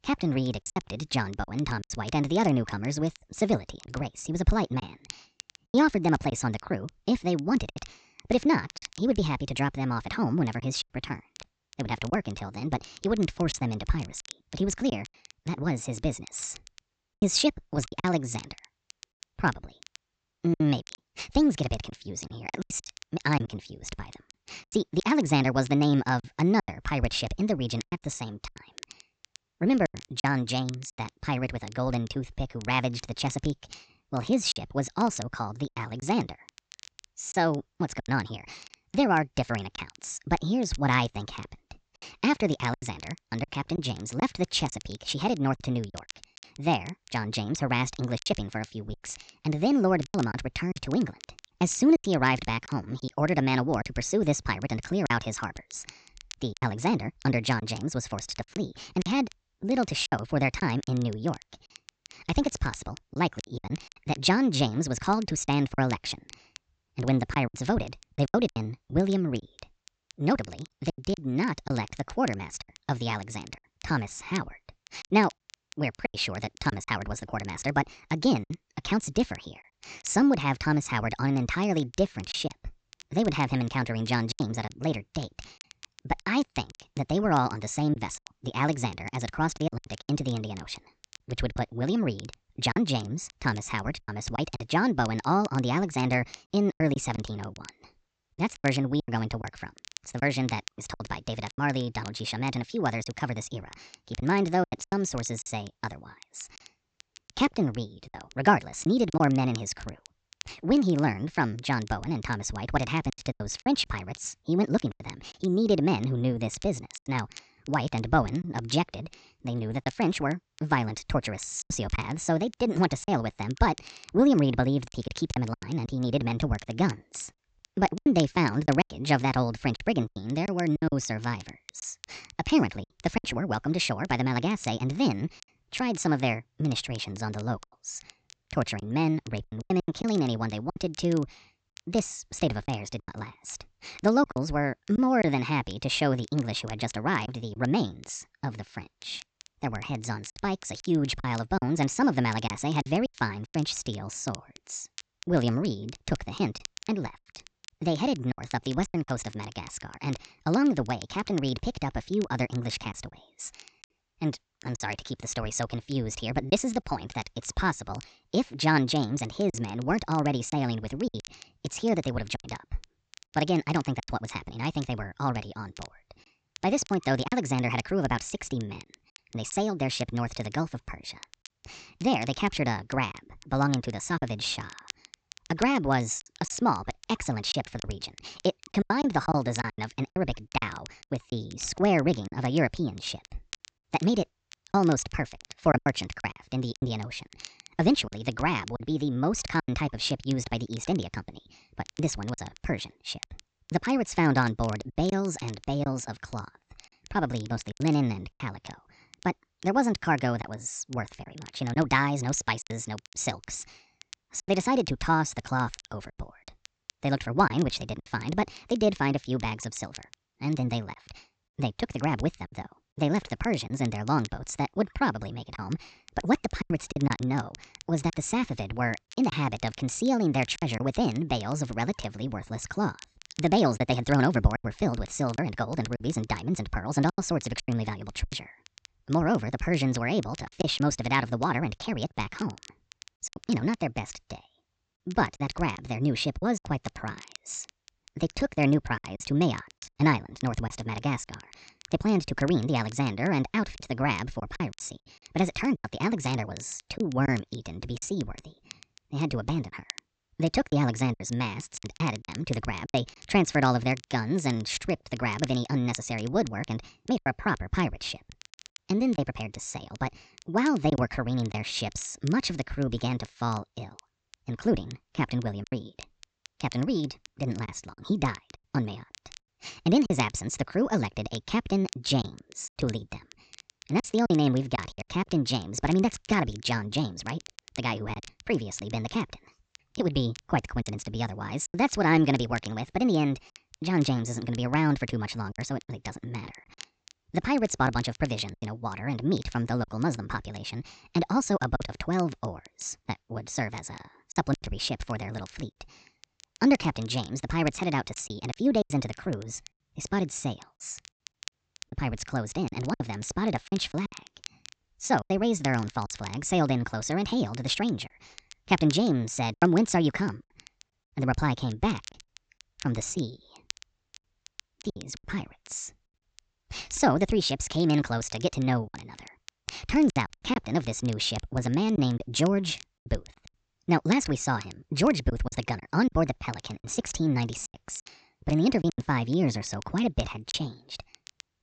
captain reed accepted john bowen thomas white and the other newcomers with civility and grace he was a polite man he offered them a place on the crew if they wanted it but if not, he would be happy to drop them off at home whenever his ship returned. They would have to work until then, but he wouldn't force them into piracy. But he was clear that was his business. His ship was the Alexander. Probably. Maybe. Things get a bit confusing here. At least, I'm confused by them. See, the Alexander was the name of another pirate ship in the region at the same time. Remember John James, that pirate with a golden toothpick who ravaged the Chesapeake? Well, his ship was also called the Alexander. So, what's going on here? There are differing accounts, but here's what I think happened. After the Alexander, under Captain James, left the Chesapeake, she headed north to New York. There, John James harassed English shipping for a few weeks, and then Lord Bellamont returned to England. As soon as he arrived back home, he ordered a man of war to pursue this pirate and clear out his harbors. The Alexander, under John James, was forced to flee, and they had little to show for their time in New York. I think it's possible. Likely even, that John James was called to stand for election. And when the pirates voted, they voted in William Reed. Notably, they did not elect the quartermaster of the Alexander, Thomas Howard. Now, we're pretty sure that Thomas Howard was the quartermaster, but again, accounts differ here. Some would have Thomas Howard on an entirely different ship. They would have him encountering John James at a later date. But I think that they were all on the same vessel, the Alexander, as it crossed the Atlantic into the Indian Ocean, which would put William Reed, John James, Thomas Howard, Thomas White, and John Bowen all on the Alexander in early 1701. That's the version we are going to work from. It's the version that. Told by David F. Marley, Donald G. Chomet, and a few others who cover this era. Keep in mind, though, that some sources say otherwise. Captain Reed, though, regardless, needed more men in his crew. When he learned from John Bowen and Thomas White what had happened to those French pirates, he went looking for them. He needed men who knew this business. Now, White and Bowen objected. They knew that the French were. Violent, torturous sociopaths, so they didn't want to sail with them, but William Reed believed that he could keep them in line and he needed men to work the guns. But when they found the wreckage of that old French brigantine, there were no survivors. Apparently, the French were welcomed ashore by the Malagasy and then tried some of their ministrations on the locals. Torturing men, raping women, killing anyone they wanted to. This state of affairs did not last. The locals were more than happy to show the English who had just arrived the remains of the French. There were heads on spikes, a huge pile of bones, and some of the Malagasy had very fine French steel swords. William Reed took the hint and left. They headed north up the western coast of Madagascar, and along the way, Captain Reed picked up a few other English castaways. And I'm sorry to keep the story so confused here, but this is the point that it's possible if John James and his men weren't already sailing with Reed, it's here that they would have joined up. But again, I don't think that's what was happening. I think they were already on board. By this point, though, the Alexander had a crew of about sixty men, and they sailed their ship north to the Gulf of Persia. There they captured a Grab, belonging to the Safavid Shah. A Grab was a small but excellent ship for the region. It combined the hull design of an Arabic dhow with the square rigging of a European ship. That made it almost perfect. For a merchant craft in the Indian Ocean. Eventually, the Grab would be the most common type of ship used by the East India Company, but this one was a Persian ship. The pirates found on board bales and bales of cloth, probably mostly linen and calico, but there wasn't cargo that was worth very much, you know, no dyes, no spices, no silks. So they decided to toss the cloth overboard. They looked for wine, which they didn't find, but they did find a few bags of silver, and then they left. They took the grab with them, though. They left the Persians in their longboats that would probably make it home. But what the pirates did not know was that the Safavid were in the habit of concealing their treasure within bales of relatively worthless cloth. The bales that they had thrown overboard were filled with silver and gold and rubies and diamonds and pearls and all sorts of extremely valuable treasure. Moreover, the Persians were able to fish most of it out of the water and carry it back home. So, you know, not their best day. But that grab, their new ship, was quite the prize. They took their new prize to Mayotte, an island northwest of Madagascar. They planned to careen the Alexander and outfit the Grab for piracy, but as it turned out, the Alexander was too worm eaten to be seaworthy. They had to abandon her. They took the Alexander's masts and added them to the Grab. They transferred all of their guns and stripped the Grab of any unnecessary woodwork and made her a proper pirate ship. And then they prepared to sail, but while they were careening their ships, much of the crew began to fall ill, including Captain William Reed. Captain Reed didn't last long. He died on Mayotte. And in his absence, the crew elected a Captain James to lead them. And that's the only name we've got here, Captain James. But I mean, that's got to be John James, right? The guy who had previously been the captain. It would be quite the coincidence to be otherwise so that's what i'm going to be working with but in the end john james isn't going to be around for too much longer so it really doesn't matter. the pirates bought a bunch of provisions you know water and meat from the local muslim population and also a boat of twelve oars that would serve as a supplementary ship for their little fleet under captain james the pirates headed out to sea and a few days into the cruise. They spotted sails. The pirates closed in, and one of them spotted a French flag. So they raised their own false flag, sailed in closer, and hailed the stranger. Captain James said, From whence are you come? And the reply came back, From the sea. These were pirates. So the three ships came in close to get to know one another. Turns out the captain of this new ship was a man named George Booth. Now, last we saw him, George Booth was the gunner on board the Pelican in 1696. But in the intervening five years or so, quite a bit had changed.